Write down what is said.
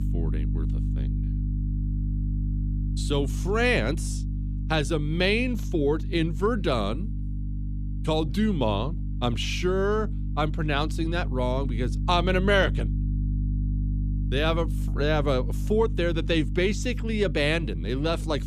fort ain't worth a thing now. So, France has a main fort in Verdun called Dumont. I'm sure I'm pronouncing that wrong because I'm an American. They have a, they have a fort there that they've basically abandoned. They left